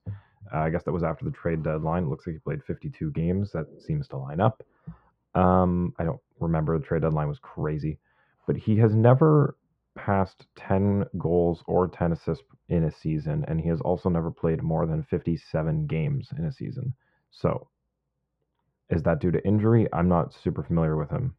uh, i guess that was after the trade deadline it looks like he played 52 games that seems to line up um, i don't remember the trade deadline was crazy but he has never Passed 10 goals or 10 assists in a season, and he has also never played more than 57 games in a season. So, is that due to injury? I'm not super familiar with him.